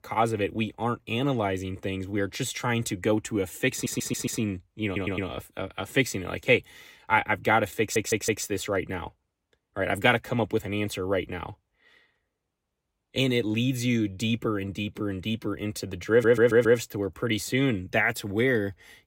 cause of it. We aren't analyzing things. We are just trying to go to a fixing, you know, a, a, a fixing it like, hey, I, I've got to fix this right now. All right. I've got to come up with an answer right now. And it leads you deeper and deeper and deeper into the drifts to where pretty soon that's where